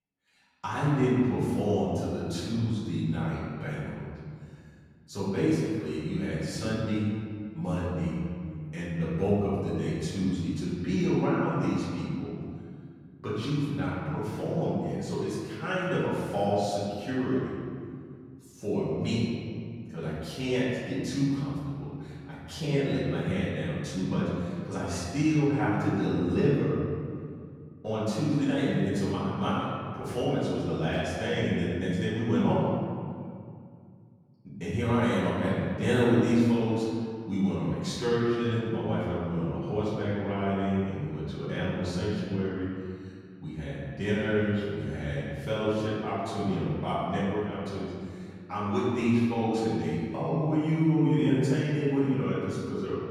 I didn't perform to the Tuesday night banquet. So basically you had Sunday, Monday, and the bulk of the day Tuesday to be around these people. But you've not performed yet, so it's kind of a false security for me because I can't get too comfortable. I can't let my hair down too much because I still have to deliver on Tuesday night. And, and so my my performance was the last thing. And then the next day we went home, and here I am. I'm having dinner with these folks. We went on excursion. My wife and I we went on a horseback riding, and we went to an animal sanctuary. We had dinners. We had fellowship opportunity, you know, op- networking opportunities. I'm with these folks, and they, oh, who are you? Oh, you're entertaining. What you know? Because because they're